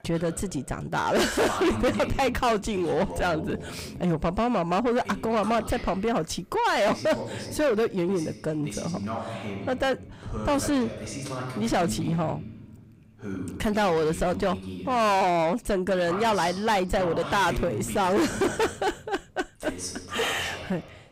觉得自己长大了，你不要太靠近我这样子。哎呦，爸爸妈妈或者阿公阿妈在旁边，好奇怪哦，所以我都远远的跟着哈。那但倒是李小琪哈，看到我的时候就哦，整个人要来赖在我的大腿上。